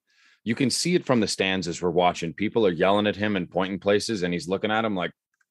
You can see it from the stands as we're watching. People are yelling at him and pointing places, and he's looking at him like,